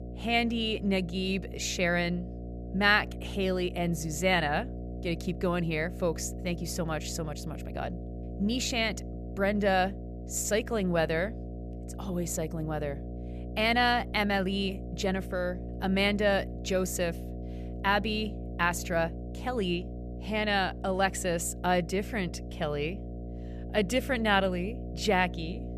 Handy, Nagib, Sharon, Mac, Haley, and Susanna. Gonna keep going here, folks. Thank you so much, so much, so much. My God. Nishant, Brenda, Cycling weather. It's always cycling weather. Anna, Emily, Jennifer, Amanda, Joseph, Abby, Astra, Kelly, Hannah, Alexis, a different Kelly, a different Natalie, Jackie,